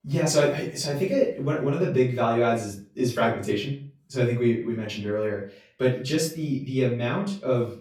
Yeah, so I, I, so I think it, one of the big value adds is, is fragmentation. So I think we, we mentioned earlier, but just the, the amount of